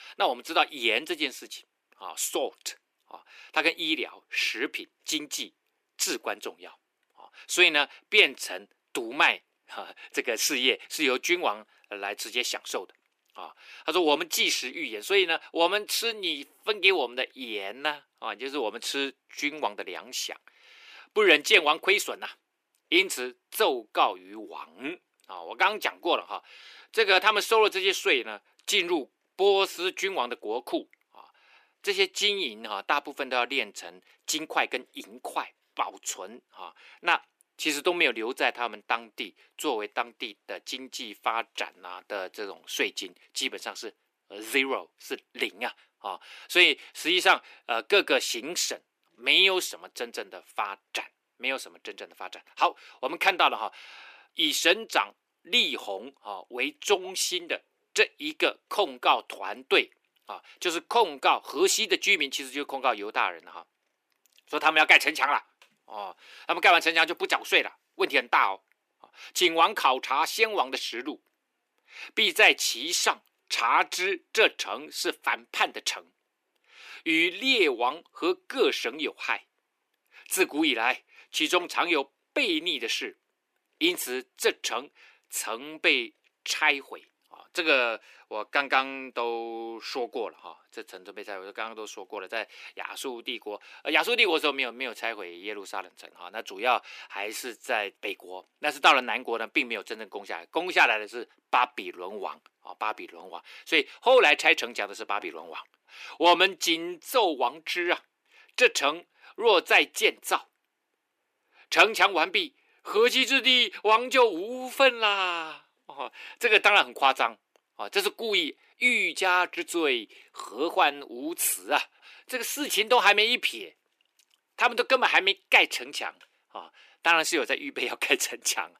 。那我们知道盐这件事情啊，salt 啊，它跟医疗、食品、经济至关重要啊，所以呢，变成毒卖。这个事业是由君王来直接享受的啊。他说：“我们计时预言，所以呢，我们吃你分给我们的盐呢、啊，啊，就是我们吃君王的粮饷，不忍见王亏损呐、啊，因此奏告于王啊。我刚刚讲过了哈、啊，这个他们收了这些税呢，进入波斯君王的国库啊，这些金银哈、啊，大部分都要炼成金块跟银块保存啊，那。”其实都没有留在他们当地，作为当地的经济发展啊的这种税金，基本上是 zero 是零啊啊、哦，所以实际上呃各个行省没有什么真正的发展，没有什么真正的发展。好，我们看到了哈，以省长立红啊为中心的这一个控告团队啊，就是控告河西的居民，其实就是控告犹大人了、啊、哈，说他们要盖城墙了。哦，那么盖完城墙就不缴税了，问题很大哦。啊，景王考察先王的实录，必在其上查知这城是反叛的城，与列王和各省有害。自古以来，其中常有悖逆的事，因此这城曾被拆毁。这个我刚刚都说过了哈，这城都被拆，我刚刚都说过了，在亚述帝国，亚述帝国的时候没有没有拆毁耶路撒冷城，哈，那主要还是在北国，但是到了南国呢，并没有真正攻下来，攻下来的是巴比伦王，啊，巴比伦王，所以后来拆城墙的是巴比伦王，我们谨奏王之啊，这城若再建造，城墙完毕，河西之地王就无份啦。这个当然很夸张啊！这是故意欲加之罪，何患无辞啊？这个事情都还没一撇，他们都根本还没盖城墙啊！当然是有在预备要盖城墙